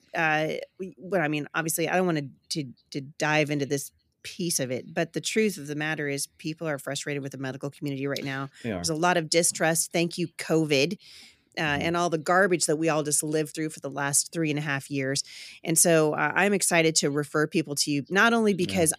what I mean, obviously I don't want to to, to dive into this Piece of it. But the truth of the matter is, people are frustrated with the medical community right now. There's a lot of distrust. Thank you, COVID, uh, mm-hmm. and all the garbage that we all just lived through for the last three and a half years. And so uh, I'm excited to refer people to you, not only because